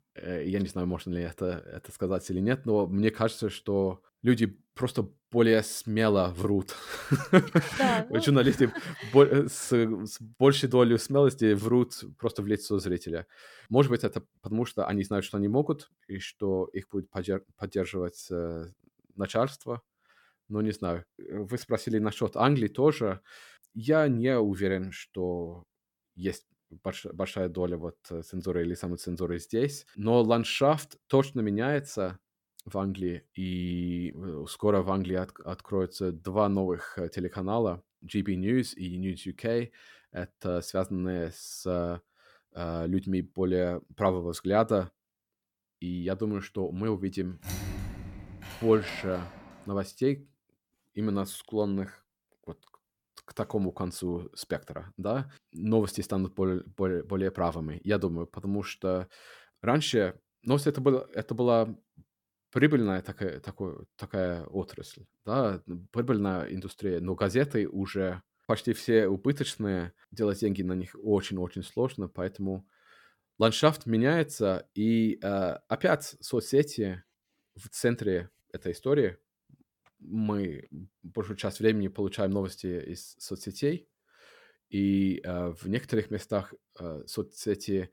я не знаю можно ли это это сказать или нет но мне кажется что люди просто более смело врут журналисты с большей долей смелости врут просто в лицо зрителя может быть это потому что они знают что они могут и что их будет поддерживать начальство но ну, не знаю. Вы спросили насчет Англии тоже. Я не уверен, что есть больш- большая доля вот э, цензуры или самой цензуры здесь. Но ландшафт точно меняется в Англии. И скоро в Англии от- откроются два новых э, телеканала, GB News и News UK. Это связанные с э, э, людьми более правого взгляда. И я думаю, что мы увидим больше новостей, именно склонных вот к такому концу спектра, да. Новости станут более, более, более правыми, я думаю, потому что раньше новости это — был, это была прибыльная такая, такая, такая отрасль, да, прибыльная индустрия. Но газеты уже почти все убыточные, делать деньги на них очень-очень сложно, поэтому ландшафт меняется, и опять соцсети в центре этой истории — мы большую часть времени получаем новости из соцсетей, и э, в некоторых местах э, соцсети